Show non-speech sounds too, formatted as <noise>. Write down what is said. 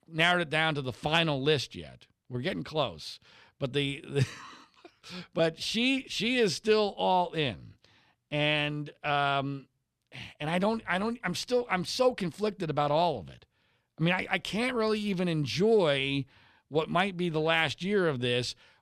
narrowed it down to the final list yet. We're getting close but the, the <laughs> but she she is still all in and um and i don't i don't i'm still i'm so conflicted about all of it i mean I, I can't really even enjoy what might be the last year of this